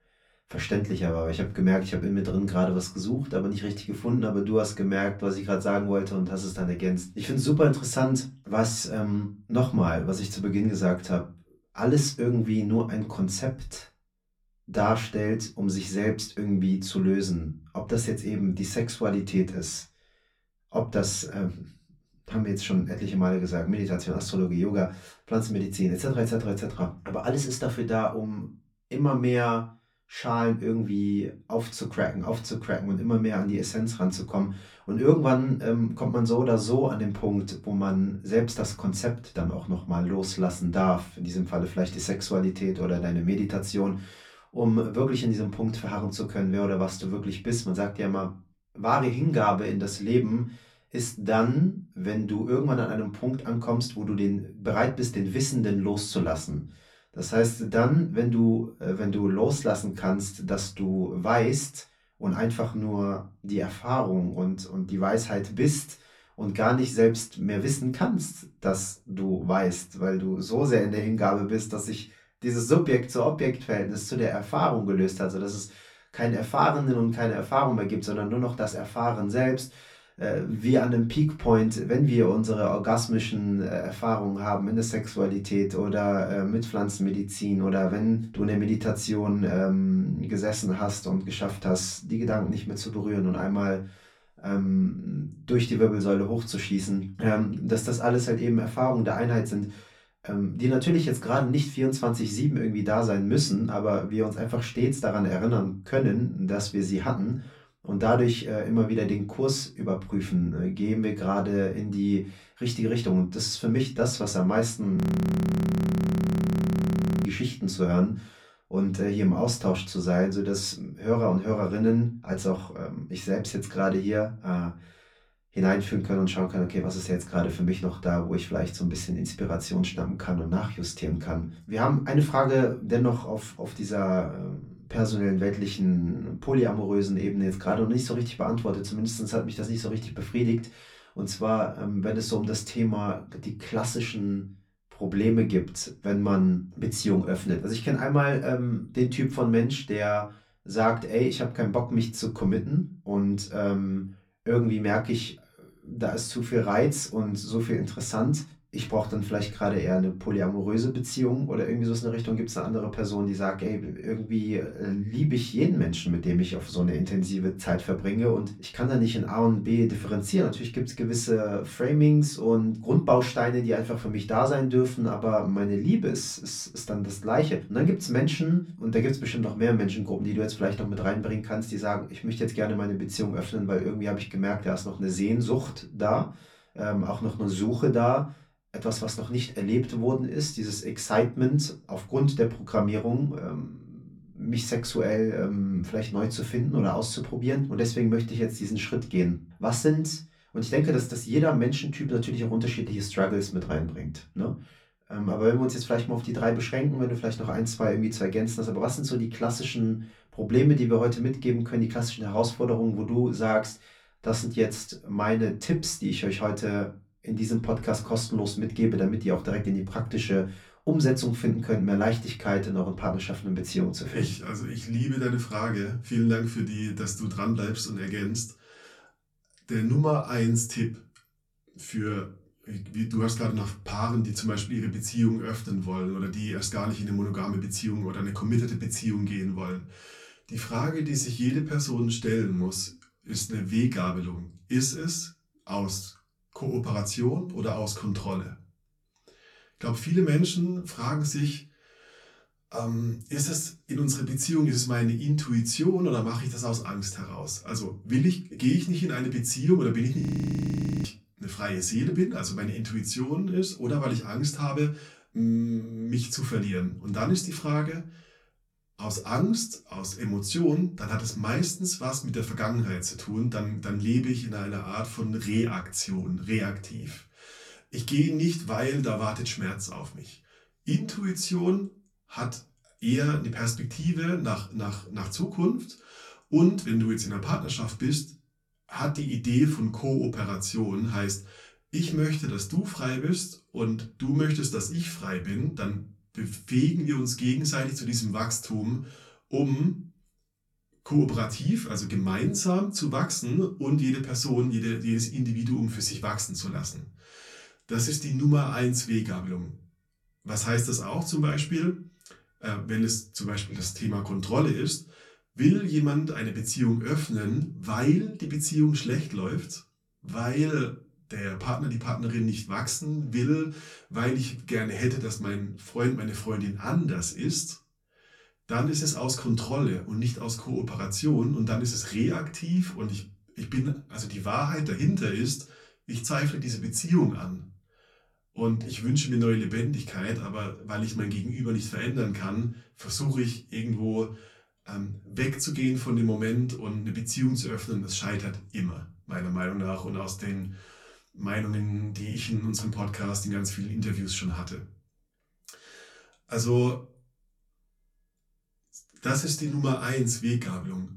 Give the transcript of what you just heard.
Verständlicher aber, weil ich habe gemerkt, ich habe in mir drin gerade was gesucht, aber nicht richtig gefunden. Aber du hast gemerkt, was ich gerade sagen wollte und hast es dann ergänzt. Ich finde es super interessant, was ähm, nochmal, was ich zu Beginn gesagt habe, alles irgendwie nur ein Konzept darstellt, um sich selbst irgendwie zu lösen. Ob das jetzt eben die Sexualität ist, ob das, ähm, haben wir jetzt schon etliche Male gesagt, Meditation, Astrologie, Yoga, Pflanzenmedizin, etc., etc., etc. Aber alles ist dafür da, um immer mehr. Schalen irgendwie aufzukracken, aufzukracken und immer mehr an die Essenz ranzukommen und irgendwann ähm, kommt man so oder so an den Punkt, wo man selbst das Konzept dann auch nochmal loslassen darf, in diesem Falle vielleicht die Sexualität oder deine Meditation, um wirklich an diesem Punkt verharren zu können, wer oder was du wirklich bist. Man sagt ja immer, wahre Hingabe in das Leben ist dann, wenn du irgendwann an einem Punkt ankommst, wo du den, bereit bist, den Wissenden loszulassen. Das heißt, dann, wenn du, wenn du loslassen kannst, dass du weißt und einfach nur die Erfahrung und, und die Weisheit bist und gar nicht selbst mehr wissen kannst, dass du weißt, weil du so sehr in der Hingabe bist, dass sich dieses Subjekt-zu-Objekt-Verhältnis zu der Erfahrung gelöst hat, sodass es keinen Erfahrenen und keine Erfahrung mehr gibt, sondern nur noch das Erfahren selbst wie an einem Peakpoint, wenn wir unsere orgasmischen Erfahrungen haben in der Sexualität oder mit Pflanzenmedizin oder wenn du in der Meditation ähm, gesessen hast und geschafft hast, die Gedanken nicht mehr zu berühren und einmal ähm, durch die Wirbelsäule hochzuschießen, ähm, dass das alles halt eben Erfahrungen der Einheit sind, ähm, die natürlich jetzt gerade nicht 24-7 irgendwie da sein müssen, aber wir uns einfach stets daran erinnern können, dass wir sie hatten. Und dadurch äh, immer wieder den Kurs überprüfen, äh, gehen wir gerade in die richtige Richtung. Und das ist für mich das, was am meisten Geschichten zu hören und äh, hier im Austausch zu sein, sodass Hörer und Hörerinnen, als auch ähm, ich selbst jetzt gerade hier... Äh, Hineinführen können und schauen können, okay, was ist jetzt gerade für mich noch da, wo ich vielleicht so ein bisschen Inspiration schnappen kann und nachjustieren kann. Wir haben eine Frage dennoch auf, auf dieser personellen, weltlichen, polyamorösen Ebene jetzt gerade noch nicht so richtig beantwortet. Zumindest hat mich das nicht so richtig befriedigt. Und zwar, ähm, wenn es so um das Thema die klassischen Probleme gibt, wenn man Beziehungen öffnet. Also, ich kenne einmal ähm, den Typ von Mensch, der sagt: Ey, ich habe keinen Bock, mich zu committen. Und ähm, irgendwie merke ich, da ist zu viel Reiz und so viel Interessant. Ich brauche dann vielleicht gerade eher eine polyamoröse Beziehung oder irgendwie so in eine Richtung. Gibt es eine andere Person, die sagt, ey, irgendwie äh, liebe ich jeden Menschen, mit dem ich auf so eine intensive Zeit verbringe und ich kann da nicht in A und B differenzieren. Natürlich gibt es gewisse Framings und Grundbausteine, die einfach für mich da sein dürfen, aber meine Liebe ist, ist, ist dann das Gleiche. Und dann gibt es Menschen und da gibt es bestimmt noch mehr Menschengruppen, die du jetzt vielleicht noch mit reinbringen kannst, die sagen, ich möchte jetzt gerne meine Beziehung öffnen, weil irgendwie habe ich gemerkt, da ist noch eine Sehnsucht da, ähm, auch noch eine Suche da etwas, was noch nicht erlebt worden ist, dieses Excitement aufgrund der Programmierung, mich sexuell vielleicht neu zu finden oder auszuprobieren. Und deswegen möchte ich jetzt diesen Schritt gehen. Was sind, und ich denke, dass das jeder Menschentyp natürlich auch unterschiedliche Struggles mit reinbringt. Ne? Aber wenn wir uns jetzt vielleicht mal auf die drei beschränken, wenn du vielleicht noch ein, zwei irgendwie zu ergänzen hast, aber was sind so die klassischen Probleme, die wir heute mitgeben können, die klassischen Herausforderungen, wo du sagst, das sind jetzt meine Tipps, die ich euch heute... In diesem Podcast kostenlos mitgebe, damit ihr auch direkt in die praktische Umsetzung finden könnt, mehr Leichtigkeit in euren Partnerschaften und Beziehungen zu finden. Ich, also, ich liebe deine Frage. Vielen Dank für die, dass du dranbleibst und ergänzt. Der Nummer eins tipp für, du hast gerade noch Paaren, die zum Beispiel ihre Beziehung öffnen wollen oder die erst gar nicht in eine monogame Beziehung oder eine committede Beziehung gehen wollen. Die Frage, die sich jede Person stellen muss, ist eine Weggabelung. Ist es aus? Kooperation oder aus Kontrolle? Ich glaube, viele Menschen fragen sich, ähm, ist es in unserer Beziehung, ist es meine Intuition oder mache ich das aus Angst heraus? Also will ich, gehe ich nicht in eine Beziehung oder bin ich nicht ich eine freie Seele bin, also meine Intuition ist, oder weil ich Angst habe, mich zu verlieren? Und dann ist die Frage, aus Angst, aus Emotion, dann hat es meistens was mit der Vergangenheit zu tun, dann, dann lebe ich in einer Art von Reaktion, reaktiv. Ich gehe nicht, weil da wartet Schmerz auf mich. Intuition hat eher eine Perspektive nach, nach, nach Zukunft und wenn du jetzt in einer Partnerschaft bist, hat die Idee von Kooperation, heißt, ich möchte, dass du frei bist und du möchtest, dass ich frei bin, dann bewegen wir uns gegenseitig zu diesem Wachstum, um kooperativ, also gemeinsam zu wachsen und jede Person, jede, jedes Individuum für sich wachsen zu lassen. Das ist die Nummer eins Wegabelung. Was heißt das auch zum Beispiel, wenn es zum Beispiel das Thema Kontrolle ist? Will jemand eine Beziehung öffnen, weil die Beziehung schlecht läuft, weil der Partner, die Partnerin nicht wachsen will, weil ich gerne hätte, dass mein Freund, meine Freundin anders ist, dann ist es aus Kontrolle und nicht aus Kooperation und dann ist es reaktiv und ich, ich bin, also die Wahrheit dahinter ist, ich zweifle diese Beziehung an und ich wünsche mir neue Lebendigkeit, aber weil ich mein Gegenüber nicht verändern kann, versuche ich irgendwo ähm, wegzugehen von dem Moment und eine Beziehung zu öffnen das scheitert immer, meiner Meinung nach. Und aus den Meinungen, die ich in unserem Podcast in ganz vielen Interviews schon hatte. Also, das ist die Nummer eins Weggabelung.